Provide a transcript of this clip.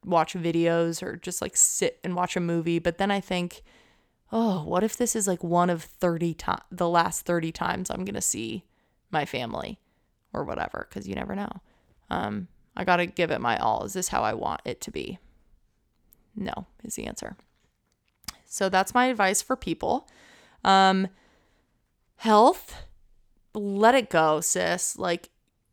watch videos or just like sit and watch a movie. But then I think, oh, what if this is like one of 30 times, to- the last 30 times I'm going to see my family or whatever? Because you never know. Um, I got to give it my all. Is this how I want it to be? No, is the answer. So that's my advice for people. Um, health, let it go, sis. Like